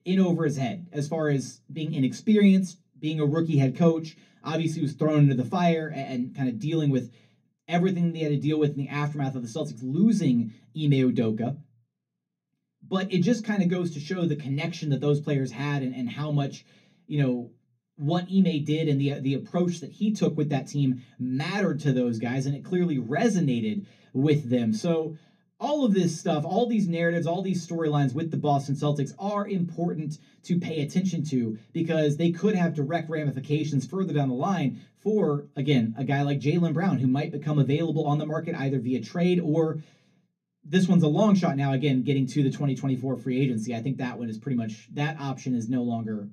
in over his head as far as being inexperienced, being a rookie head coach, obviously he was thrown into the fire and kind of dealing with everything they had to deal with in the aftermath of the Celtics losing Ime Odoka. But it just kind of goes to show the connection that those players had and, and how much, you know, what Ime did and the the approach that he took with that team mattered to those guys. And it clearly resonated with them. So. All of this stuff, all these narratives, all these storylines with the Boston Celtics are important to pay attention to because they could have direct ramifications further down the line for, again, a guy like Jalen Brown, who might become available on the market either via trade or this one's a long shot now, again, getting to the 2024 free agency. I think that one is pretty much that option is no longer